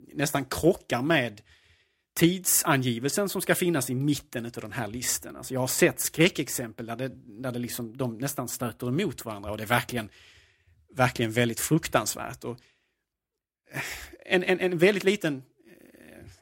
nästan krockar med tidsangivelsen som ska finnas i mitten av den här listen. Alltså jag har sett skräckexempel där, det, där det liksom, de nästan stöter emot varandra och det är verkligen, verkligen väldigt fruktansvärt. Och en, en, en väldigt liten